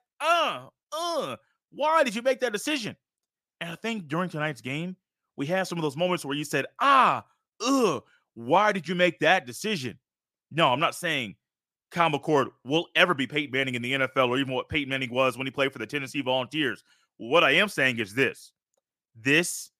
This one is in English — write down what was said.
"Uh, uh." Why did you make that decision? And I think during tonight's game, we have some of those moments where you said, ah, ugh, why did you make that decision? No, I'm not saying Kyle McCord will ever be Peyton Manning in the NFL or even what Peyton Manning was when he played for the Tennessee Volunteers. What I am saying is this this